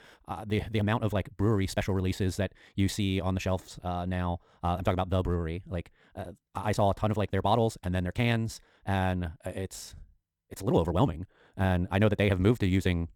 uh, the the amount of like brewery special releases that you see on the shelves uh now uh, i'm talking about the brewery like uh, i saw a ton of like their bottles and then their cans and it's it's a little overwhelming and i know that they have moved to using